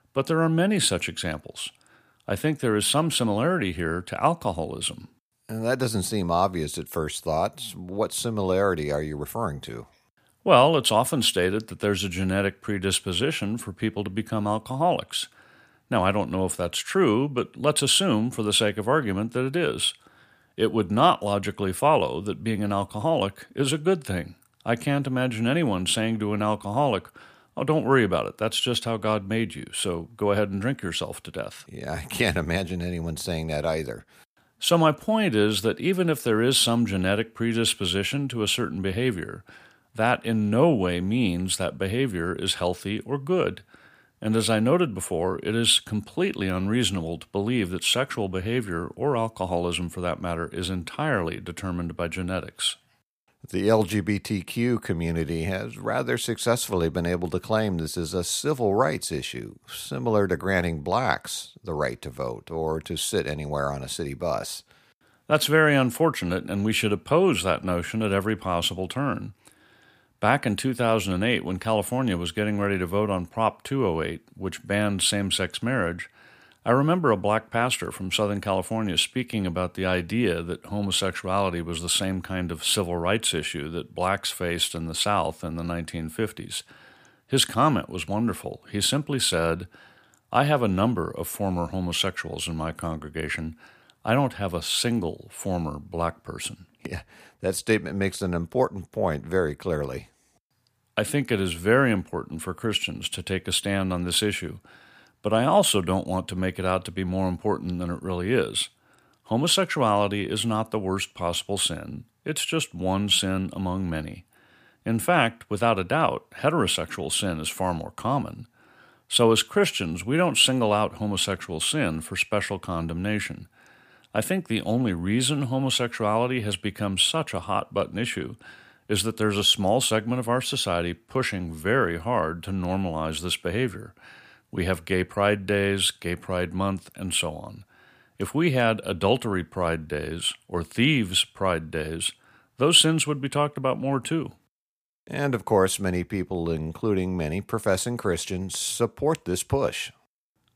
but there are many such examples i think there is some similarity here to alcoholism. And that doesn't seem obvious at first thought what similarity are you referring to. Well, it's often stated that there's a genetic predisposition for people to become alcoholics. Now, I don't know if that's true, but let's assume, for the sake of argument, that it is. It would not logically follow that being an alcoholic is a good thing. I can't imagine anyone saying to an alcoholic, Oh, don't worry about it. That's just how God made you, so go ahead and drink yourself to death. Yeah, I can't imagine anyone saying that either. So, my point is that even if there is some genetic predisposition to a certain behavior, that in no way means that behavior is healthy or good. And as I noted before, it is completely unreasonable to believe that sexual behavior, or alcoholism for that matter, is entirely determined by genetics. The LGBTQ community has rather successfully been able to claim this is a civil rights issue, similar to granting blacks the right to vote or to sit anywhere on a city bus. That's very unfortunate, and we should oppose that notion at every possible turn. Back in 2008, when California was getting ready to vote on Prop 208, which banned same-sex marriage, I remember a black pastor from Southern California speaking about the idea that homosexuality was the same kind of civil rights issue that blacks faced in the South in the 1950s. His comment was wonderful. He simply said, I have a number of former homosexuals in my congregation. I don't have a single former black person. Yeah, that statement makes an important point very clearly. I think it is very important for Christians to take a stand on this issue, but I also don't want to make it out to be more important than it really is. Homosexuality is not the worst possible sin, it's just one sin among many. In fact, without a doubt, heterosexual sin is far more common. So, as Christians, we don't single out homosexual sin for special condemnation. I think the only reason homosexuality has become such a hot button issue is that there's a small segment of our society pushing very hard to normalize this behavior. We have Gay Pride Days, Gay Pride Month, and so on. If we had Adultery Pride Days or Thieves Pride Days, those sins would be talked about more too. And of course, many people, including many professing Christians, support this push.